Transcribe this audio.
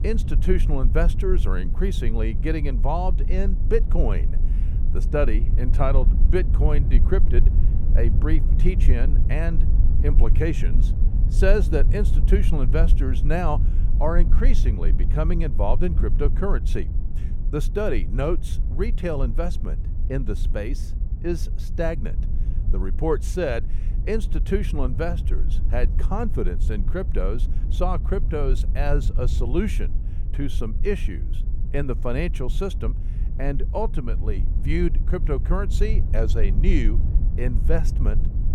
institutional investors are increasingly getting involved in Bitcoin. The study entitled Bitcoin Decrypted A Brief Teach in and Implications. Says that institutional investors now are increasingly becoming involved in cryptocurrency. The study notes retail investment in the space is stagnant. The report said institutional investors had confidence in cryptos, saw cryptos as a solution to some issues in the financial system, and ultimately viewed cryptocurrency as a new investment